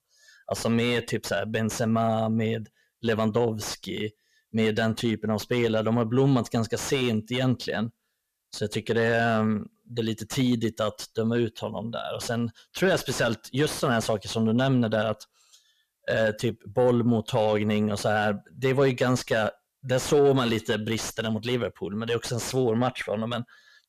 Alltså med typ så här Benzema, med Lewandowski, med den typen av spelare. De har blommat ganska sent egentligen. Så jag tycker det är... Det är lite tidigt att döma ut honom där. och Sen tror jag speciellt just sådana här saker som du nämner där, att, eh, typ bollmottagning och så här. Det var ju ganska, där såg man lite brister mot Liverpool, men det är också en svår match för honom. Men